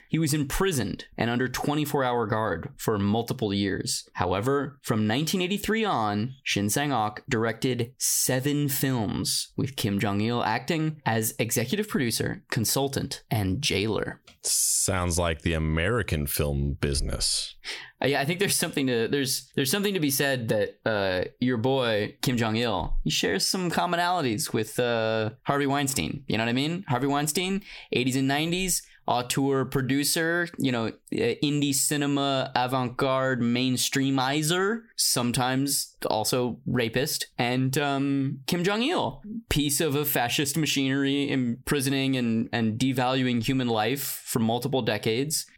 he was imprisoned and under 24-hour guard for multiple years. However, from 1983 on, Shin Sang-ok directed 7 films with Kim Jong-il acting as executive producer, consultant, and jailer. Sounds like the American film business. Yeah, I think there's something to, there's, there's something to be said that, uh, your boy, Kim Jong-il, he shares some commonalities with, uh, Harvey Weinstein. You know what I mean? Harvey Weinstein, eighties and nineties, auteur producer, you know, uh, indie cinema avant-garde mainstreamizer, sometimes also rapist, and, um, Kim Jong-il, piece of a fascist machinery imprisoning and, and devaluing human life. For multiple decades,